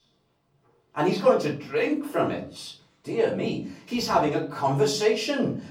and he's going to drink from it dear me he's having a conversation